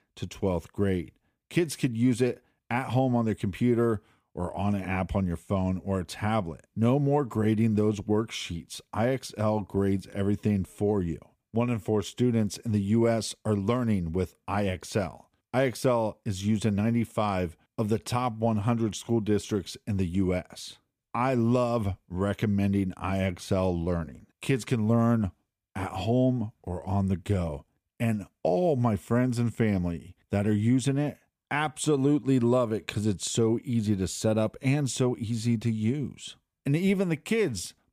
to 12th grade kids could use it at home on their computer or on an app on your phone or a tablet no more grading those worksheets ixl grades everything for you one in four students in the u.s are learning with ixl ixl is used in 95 of the top 100 school districts in the u.s i love recommending ixl learning kids can learn at home or on the go. And all my friends and family that are using it absolutely love it because it's so easy to set up and so easy to use. And even the kids